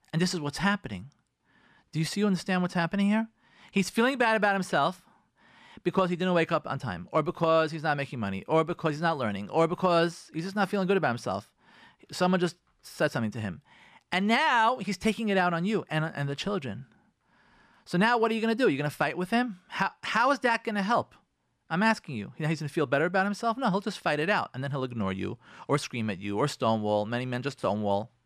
And this is what's happening. Do you see you understand what's happening here? He's feeling bad about himself because he didn't wake up on time or because he's not making money or because he's not learning or because he's just not feeling good about himself. Someone just said something to him, and now he's taking it out on you and and the children. So now, what are you gonna do? you gonna fight with him? How how is that gonna help? I'm asking you. you know, he's gonna feel better about himself? No, he'll just fight it out, and then he'll ignore you or scream at you or stonewall. Many men just stonewall.